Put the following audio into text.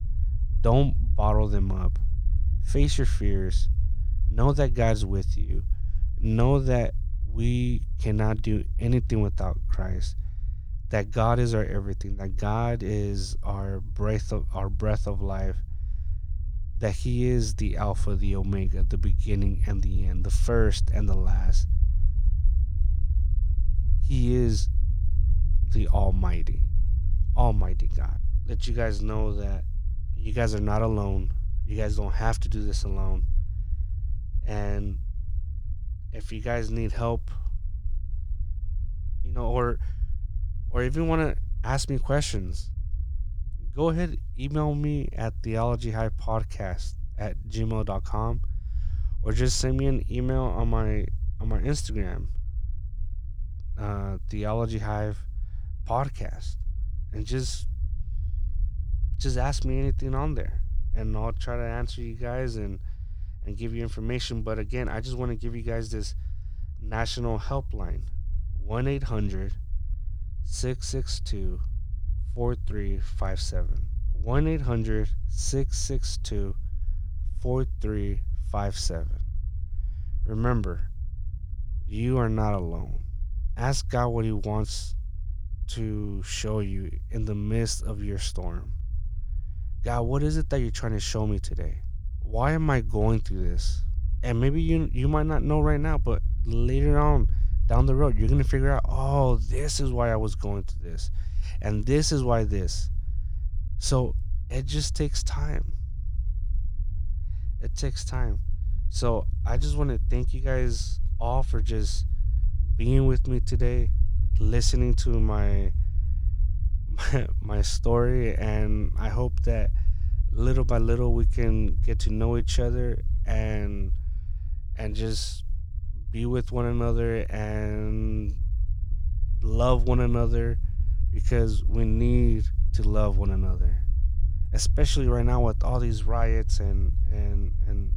don't bottle them up face your fears know that God's with you know that we cannot do anything without Christ that God is our everything that God is our breath of, our breath of life that he is the alpha the omega the beginning and the end the first and the last he is the almighty almighty god let you guys know that you guys are not alone you guys don't have to do this alone and if you guys need help you know or or if you want to ask me questions go ahead email me at theologyhivepodcast at gmail.com or just send me an email on my on my instagram uh theologyhive podcast and just just ask me anything on there and i'll try to answer you guys and and give you information but again i just want to give you guys this national helpline 1-800-662-4357 1-800-662-4357 remember you are not alone ask god what he wants to show you in the midst of your storm. God, what is it that you're trying to show me today? Why am I going through this? And maybe you you might not know right now, but later on down the road, you're going to figure out, "Oh, this is why I was going through this." And this is why this. So, it just takes time. It takes time. So, I just want to thank you guys all for just being with me today listening to my, my my story and i hope that little by little we can get to know each other and and just be with one another and love one another because we need to love one another especially right now with all these riots and and and,